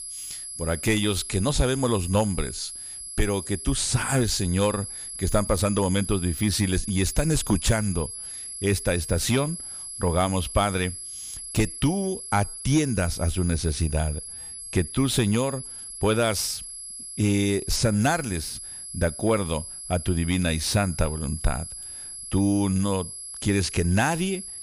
por aquellos que no sabemos los nombres, pero que tú sabes, Señor, que están pasando momentos difíciles y están escuchando esta estación. Rogamos, Padre, que tú atiendas a su necesidad, que tú, Señor, puedas eh, sanarles de acuerdo a tu divina y santa voluntad. Tú no quieres que nadie